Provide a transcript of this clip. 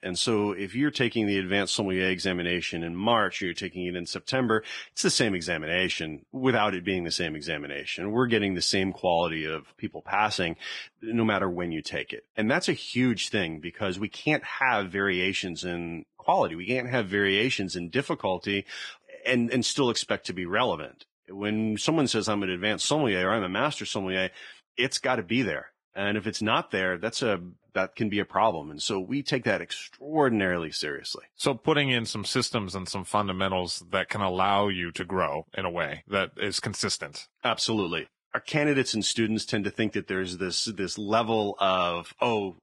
And so if you're taking the advanced sommelier examination. In March, or you're taking it in September, it's the same examination without it being the same examination. We're getting the same quality of people passing no matter when you take it. And that's a huge thing because we can't have variations in quality. We can't have variations in difficulty and, and still expect to be relevant. When someone says, I'm an advanced sommelier or I'm a master sommelier, it's got to be there. And if it's not there, that's a that can be a problem and so we take that extraordinarily seriously so putting in some systems and some fundamentals that can allow you to grow in a way that is consistent absolutely our candidates and students tend to think that there's this this level of oh